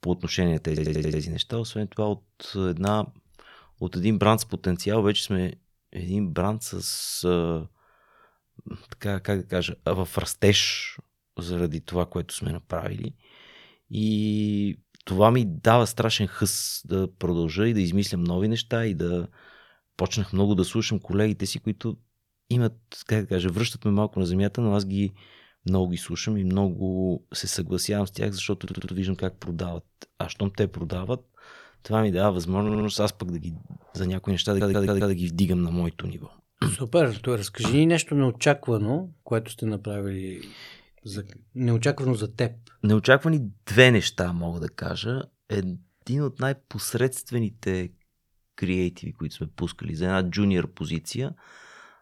отношение на тези неща. Освен това от една от един бранд с потенциал вече сме един бранд с така как да кажа в растеж заради това което сме направили и това ми дава страшен хъс да продължа и да измислям нови неща и да почнах много да слушам колегите си, които имат, как да кажа, връщат ме малко на земята, но аз ги много ги слушам и много се съгласявам с тях, защото виждам как продават. А щом те продават, това ми дава възможност аз пък да ги, за някои неща да ги вдигам на моето ниво. Супер, е, Разкажи ни нещо неочаквано, което сте направили за... неочаквано за теб. Неочаквани две неща, мога да кажа. Е, един от най-посредствените креативи, които сме пускали за една джуниор позиция,